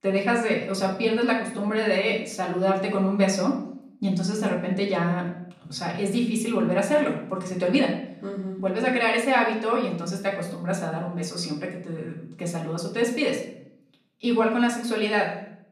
te dejas de, o sea, pierdes la costumbre de saludarte con un beso y entonces de repente ya. O sea, es difícil volver a hacerlo porque se te olvida. Uh-huh. Vuelves a crear ese hábito y entonces te acostumbras a dar un beso siempre que, te, que saludas o te despides. Igual con la sexualidad.